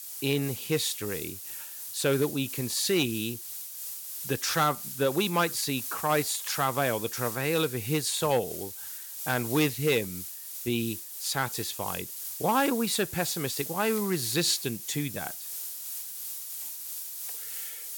in history so that we can see the travel that we might see Christ's travail, the travail of his soul, and with him be satisfied? Why are we so pessimistic? Why are we resistant to that,